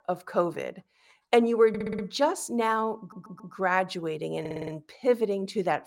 of COVID, and you were just now graduating and pivoting to that